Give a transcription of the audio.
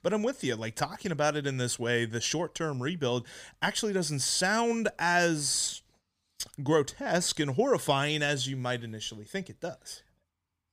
but I'm with you like talking about it in this way the short term rebuild actually doesn't sound as grotesque and horrifying as you might initially think it does